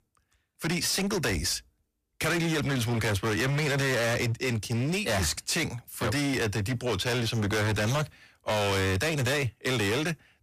Fordi single days... Kan du ikke lige hjælpe en lille smule, Kasper? Jeg mener, det er et, en kinetisk ja. ting, fordi at, at de bruger tal, ligesom vi gør her i Danmark. Og øh, dagen i dag, elte